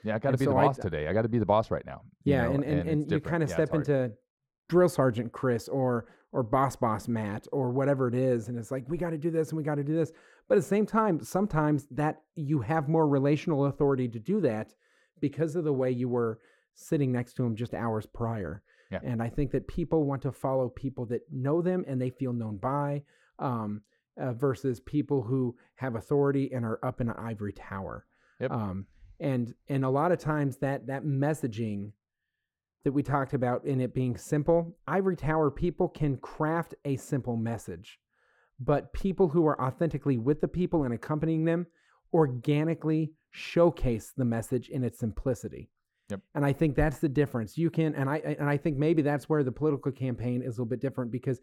yeah i got to be so the boss I, today i got to be the boss right now yeah you know? and, and, and you, you kind of yeah, step into drill sergeant chris or or boss boss matt or whatever it is and it's like we got to do this and we got to do this but at the same time sometimes that you have more relational authority to do that because of the way you were Sitting next to him just hours prior, yeah. and I think that people want to follow people that know them and they feel known by, um, uh, versus people who have authority and are up in an ivory tower. Yep. Um, and and a lot of times that that messaging that we talked about in it being simple, ivory tower people can craft a simple message, but people who are authentically with the people and accompanying them organically showcase the message in its simplicity. Yep. and i think that's the difference you can and i and i think maybe that's where the political campaign is a little bit different because